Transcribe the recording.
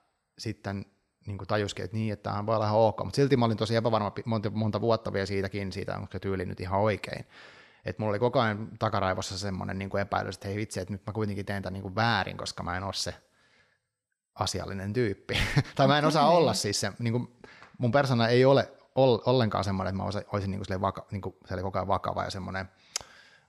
sitten niin tajuskin, että niin, että tämä voi olla ihan ok. Mutta silti mä olin tosi epävarma monta, monta vuotta vielä siitäkin, siitä onko se tyyli nyt ihan oikein. Että mulla oli koko ajan takaraivossa semmoinen niin epäilys, että hei vitsi, että nyt mä kuitenkin teen tämän niin väärin, koska mä en ole se asiallinen tyyppi. No, tai mä en osaa niin. olla siis se, niin kuin, mun persoona ei ole ollenkaan semmoinen, että mä olisin niin kuin, vaka-, niinku, koko ajan vakava ja semmoinen,